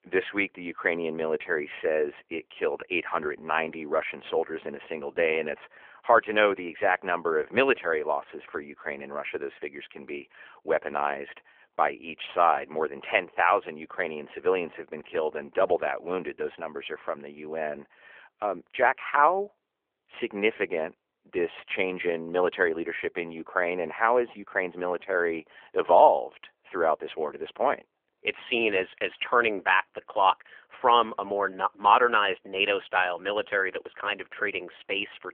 week, the Ukrainian military says it killed 890 Russian soldiers in a single day, and it's hard to know the exact number of military losses for Ukraine and Russia. Those figures can be weaponized by each side more than 10000 ukrainian civilians have been killed and double that wounded those numbers are from the un um, jack how significant this change in military leadership in ukraine and how has ukraine's military evolved throughout this war to this point it's seen as as turning back the clock from a more modernized NATO style military that was kind of trading space for